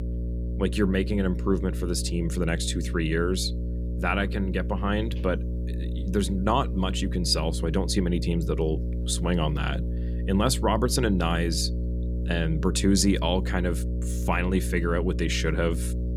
Like you're making an improvement for this team for the next two, three years. That I can get behind, but there's not much you can sell. So I don't see many teams that'll swing on that unless Robertson and Nice and Bertuzzi all kind of finally figure out what they should have